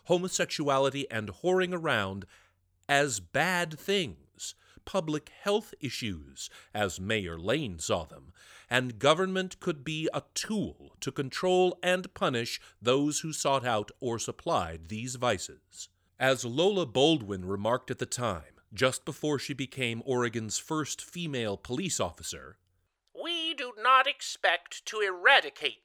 homosexuality, and whoring around as bad things, public health issues, as Mayor Lane saw them, and government could be a tool to control and punish those who sought out or supplied these vices. As Lola Baldwin remarked at the time, just before she became Oregon's first female police officer, We do not expect to eradicate